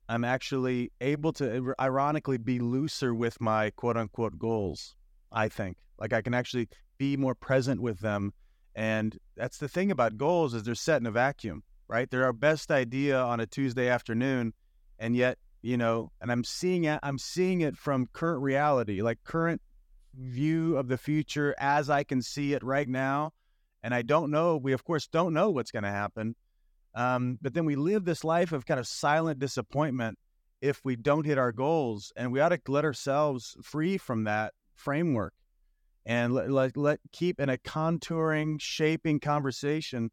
I'm actually able to, ironically, be looser with my quote unquote goals. I think, like, I can actually be more present with them. And that's the thing about goals is they're set in a vacuum, right? They're our best idea on a Tuesday afternoon, and yet, you know, and I'm seeing it. I'm seeing it from current reality, like current. View of the future as I can see it right now, and I don't know. We of course don't know what's going to happen, um, but then we live this life of kind of silent disappointment if we don't hit our goals, and we ought to let ourselves free from that framework and let, let, let keep in a contouring, shaping conversation